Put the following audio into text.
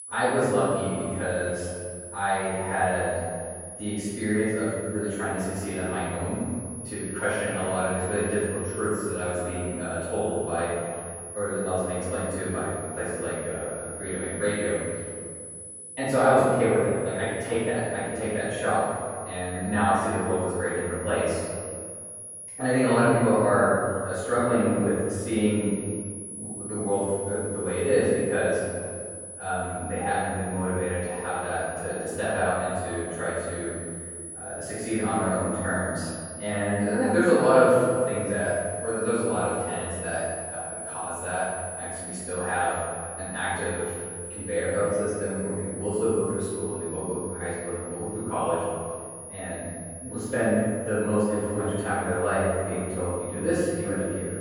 I was lucky because I had the experience of really trying to succeed on my own to cushion a lot of these really difficult truths that I was being uh, told by, or I was being explained to by places like uh, uh, Freedom Aid Radio, and so I was okay with it. Like I could take that, I could take that shock. And now I see the world as a very different place, and I think a lot of people are uh, struggling with seeing w- the world f- the way it is because. Um, they haven't been motivated to have that to, to step out and to try to uh, succeed on their own terms and, and there's a lot of things that or there's a lot of tenants that uh, cause that actually we still have an active conveyor belt system where people will still go through school and they will go through high school and they'll go through college and will spend the most influential time of their life being told you do this you end up here